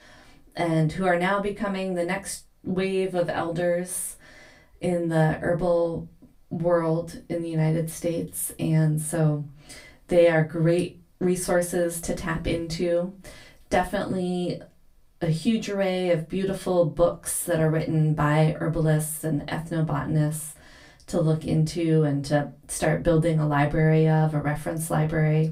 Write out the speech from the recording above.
And who are now becoming the next wave of elders in the herbal world in the United States. And so they are great resources to tap into. Definitely a huge array of beautiful books that are written by herbalists and ethnobotanists to look into and to start building a library of, a reference library.